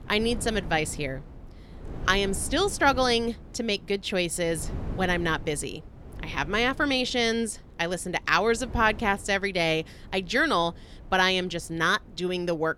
I need some advice here." I am still struggling to make good choices when I'm not busy. I have my affirmations. I listen to hours of podcasts every day. I journal, but I am just not doing the